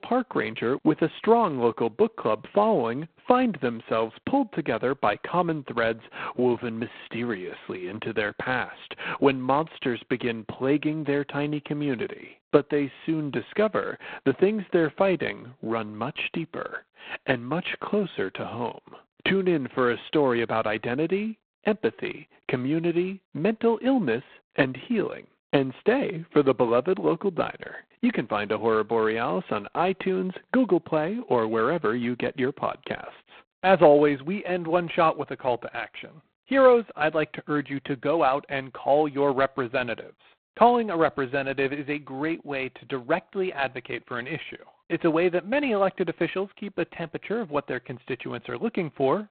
park ranger with a strong local book club following find themselves pulled together by common threads woven mysteriously into their past when monsters begin plaguing their tiny community. But they soon discover the things they're fighting run much deeper and much closer to home. Tune in for a story about identity, empathy, community, mental illness, and healing. And stay for the beloved local diner. You can find A Horror Borealis on iTunes, Google Play, or wherever you get your podcasts. As always, we end one shot with a call to action. Heroes, I'd like to urge you to go out and call your representatives. Calling a representative is a great way to directly advocate for an issue. It's a way that many elected officials keep a temperature of what their constituents are looking for,